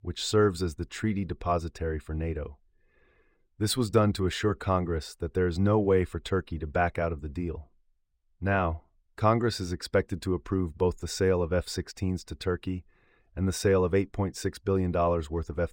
which serves as the treaty depository for NATO. This was done to assure Congress that there is no way for Turkey to back out of the deal. Now, Congress is expected to approve both the sale of F 16s to Turkey and the sale of $8.6 billion worth of F